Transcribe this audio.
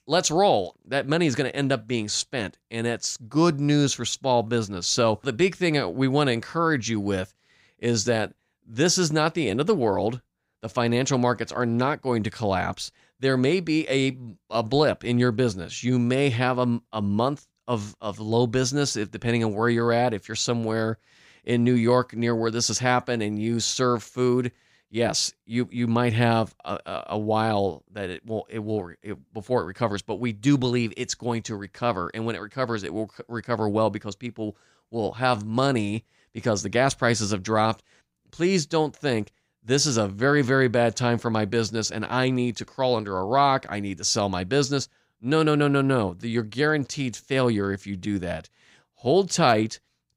Let's roll. That money is going to end up being spent. And it's good news for small business. So the big thing that we want to encourage you with is that this is not the end of the world the financial markets are not going to collapse. there may be a, a blip in your business. you may have a, a month of, of low business. If, depending on where you're at, if you're somewhere in new york near where this has happened and you serve food, yes, you you might have a, a, a while that it will, it will it, before it recovers. but we do believe it's going to recover. and when it recovers, it will recover well because people will have money because the gas prices have dropped. please don't think this is a very very bad time for my business and i need to crawl under a rock i need to sell my business no no no no no the, you're guaranteed failure if you do that hold tight